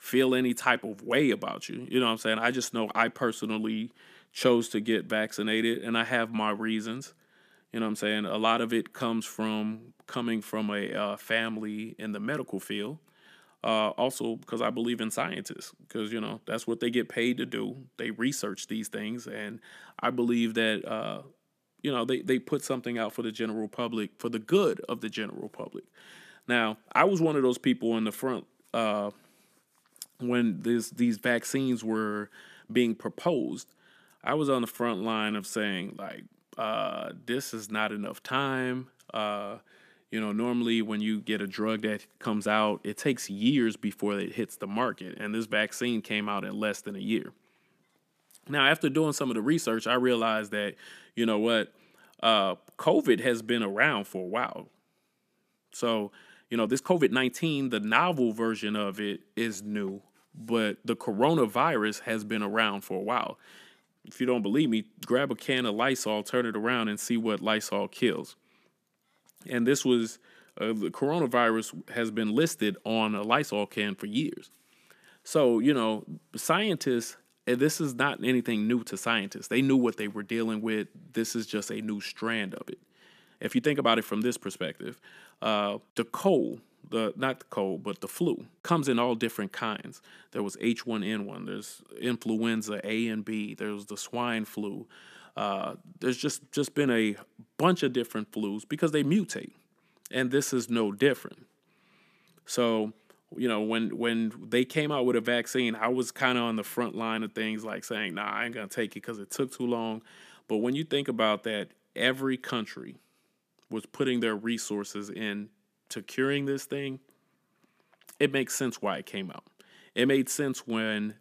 feel any type of way about you. You know what I'm saying? I just know I personally chose to get vaccinated and I have my reasons. You know what I'm saying? A lot of it comes from coming from a uh, family in the medical field. Uh, also because I believe in scientists because, you know, that's what they get paid to do. They research these things. And I believe that, uh, you know, they, they put something out for the general public for the good of the general public. Now, I was one of those people in the front, uh, when this, these vaccines were being proposed, I was on the front line of saying like, uh, this is not enough time, uh, you know, normally when you get a drug that comes out, it takes years before it hits the market. And this vaccine came out in less than a year. Now, after doing some of the research, I realized that, you know what, uh, COVID has been around for a while. So, you know, this COVID 19, the novel version of it, is new, but the coronavirus has been around for a while. If you don't believe me, grab a can of Lysol, turn it around, and see what Lysol kills and this was uh, the coronavirus has been listed on a lysol can for years so you know scientists and this is not anything new to scientists they knew what they were dealing with this is just a new strand of it if you think about it from this perspective uh, the cold the, not the cold but the flu comes in all different kinds there was h1n1 there's influenza a and b there's the swine flu uh, there's just just been a bunch of different flus because they mutate, and this is no different. So, you know, when when they came out with a vaccine, I was kind of on the front line of things, like saying, "Nah, I ain't gonna take it" because it took too long. But when you think about that, every country was putting their resources in to curing this thing. It makes sense why it came out it made sense when